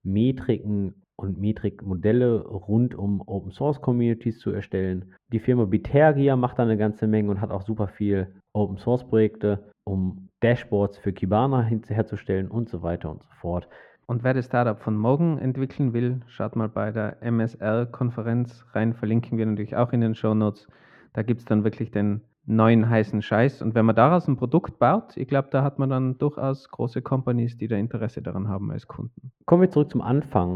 Metriken und Metrikmodelle rund um Open Source Communities zu erstellen. Die Firma Bitergia macht da eine ganze Menge und hat auch super viel Open Source Projekte, um Dashboards für Kibana herzustellen und so weiter und so fort. Und wer das Startup von morgen entwickeln will, schaut mal bei der MSL-Konferenz rein, verlinken wir natürlich auch in den Show Da gibt es dann wirklich den neuen heißen Scheiß. Und wenn man daraus ein Produkt baut, ich glaube, da hat man dann durchaus große Companies, die da Interesse daran haben als Kunden. Kommen wir zurück zum Anfang